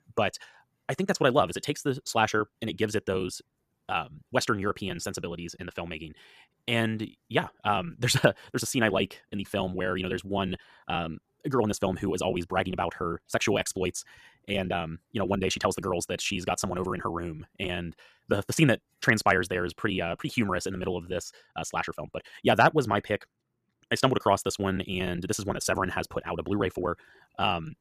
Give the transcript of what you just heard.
but. I think that's what I love is it takes the slasher and it gives it those um, Western European sensibilities in the filmmaking, and yeah, um, there's a there's a scene I like in the film where you know there's one um, girl in this film who is always bragging about her sexual exploits, and um, you know one day she tells the girls that she's got someone over in her room and. The, the scene that transpires there is pretty, uh, pretty humorous in the middle of this uh, slasher film. But yeah, that was my pick. I stumbled across this one and this is one that Severin has put out a Blu-ray for. Um,